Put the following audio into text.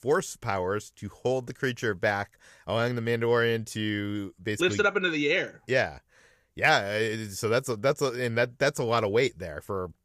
powers to hold the creature back, allowing the Mandalorian to basically lift it up into the air. Yeah. Yeah. So that's a, that's a, and that, that's a lot of weight there for